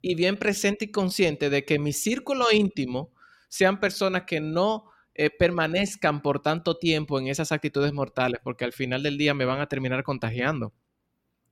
Y bien presente y consciente de que mi círculo íntimo sean personas que no eh, permanezcan por tanto tiempo en esas actitudes mortales, porque al final del día me van a terminar contagiando.